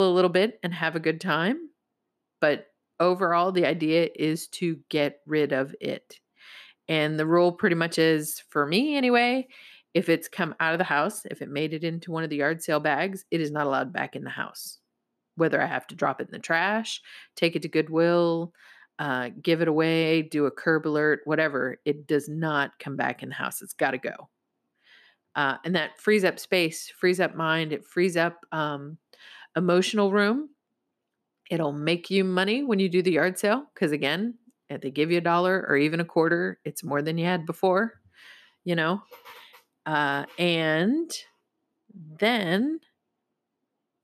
a little bit and have a good time, but overall the idea is to get rid of it. And the rule pretty much is for me anyway, if it's come out of the house, if it made it into one of the yard sale bags, it is not allowed back in the house. Whether I have to drop it in the trash, take it to Goodwill, uh give it away do a curb alert whatever it does not come back in the house it's got to go uh and that frees up space frees up mind it frees up um emotional room it'll make you money when you do the yard sale because again if they give you a dollar or even a quarter it's more than you had before you know uh and then